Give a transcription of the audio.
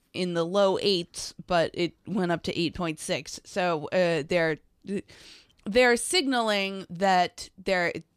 in the low eights, but it went up to 8.6. So uh, they're they're signaling that they're,